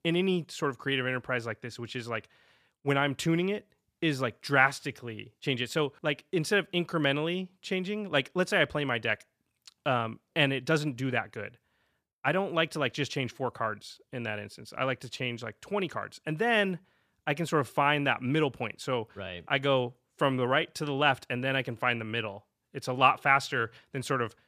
in any sort of creative enterprise like this, which is like when I'm tuning it. Is like drastically change it. So like instead of incrementally changing, like let's say I play my deck um, and it doesn't do that good, I don't like to like just change four cards in that instance. I like to change like twenty cards, and then I can sort of find that middle point. So right. I go from the right to the left, and then I can find the middle. It's a lot faster than sort of